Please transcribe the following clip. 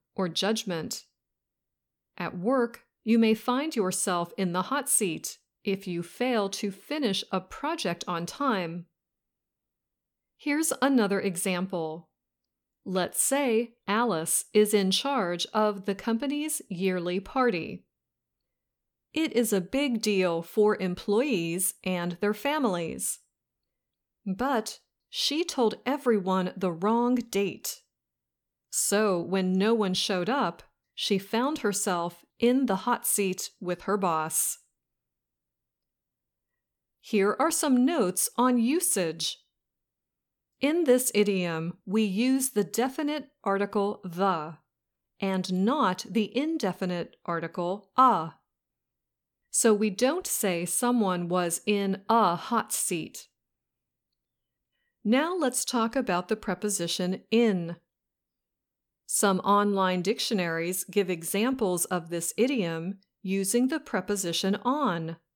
or judgment. At work, you may find yourself in the hot seat if you fail to finish a project on time. Here's another example. Let's say Alice is in charge of the company's yearly party. It is a big deal for employees and their families. But she told everyone the wrong date. So when no one showed up, she found herself in the hot seat with her boss. Here are some notes on usage. In this idiom, we use the definite article the and not the indefinite article a. So we don't say someone was in a hot seat. Now let's talk about the preposition in. Some online dictionaries give examples of this idiom using the preposition on